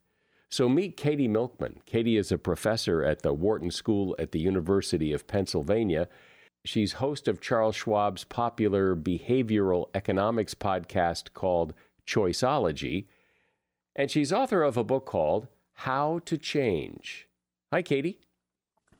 So, meet Katie Milkman. Katie is a professor at the Wharton School at the University of Pennsylvania. She's host of Charles Schwab's popular behavioral economics podcast called Choiceology. And she's author of a book called How to Change. Hi, Katie.